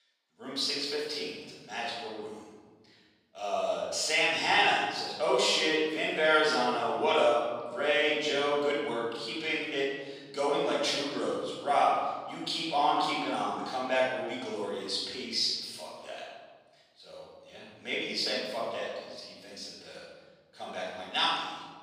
Room 615. It's a magical room. Uh, Sam Hanna says, Oh shit, Vin Verrazano, what up? Ray, Joe, good work. Keeping it going like true bros. Rob, you keep on keeping on. The comeback will be glorious. Peace. Fuck that. So, yeah, maybe he's saying fuck that because he thinks that the comeback might not be.